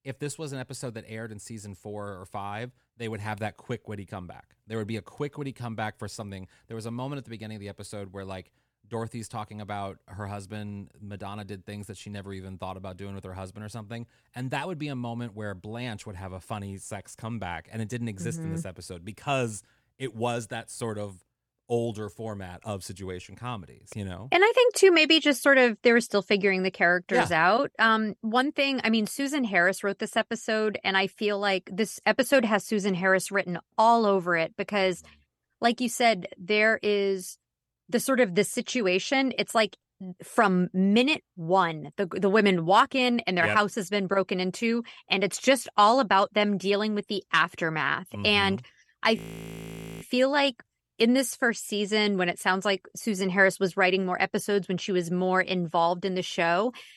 if this was an episode that aired in season four or five, they would have that quick witty comeback. There would be a quick witty comeback for something. There was a moment at the beginning of the episode where, like, Dorothy's talking about her husband. Madonna did things that she never even thought about doing with her husband or something. And that would be a moment where Blanche would have a funny sex comeback. And it didn't exist mm-hmm. in this episode because it was that sort of older format of situation comedies you know and i think too maybe just sort of they're still figuring the characters yeah. out um, one thing i mean susan harris wrote this episode and i feel like this episode has susan harris written all over it because like you said there is the sort of the situation it's like from minute one the, the women walk in and their yep. house has been broken into and it's just all about them dealing with the aftermath mm-hmm. and i feel like in this first season, when it sounds like Susan Harris was writing more episodes, when she was more involved in the show,